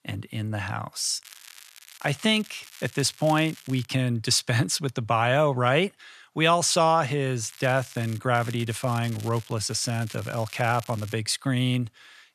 and in the house. I think at this point we can dispense with the bio, right? We all saw his death and gravity-defying ropeless ascent of L Cap on the big screen.